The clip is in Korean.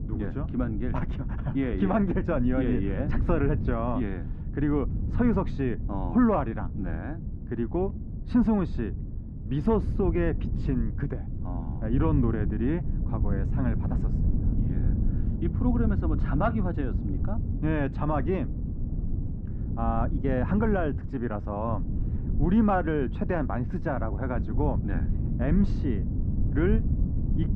누구죠? 김한결. 예, 김한결 아, 예, 예. 전 의원이 예, 예. 작사를 했죠. 예. 그리고 서유석 씨 어. 홀로아리랑 네. 그리고 신승훈 씨 미소 속에 비친 그대 어. 이런 노래들이 과거에 상을 받았었습니다. 예. 이 프로그램에서 뭐 자막이 화제였습니까? 네, 예, 자막이 아 이게 한글날 특집이라서. 우리 말을 최대한 많이 쓰자라고 해가지고 네. MC를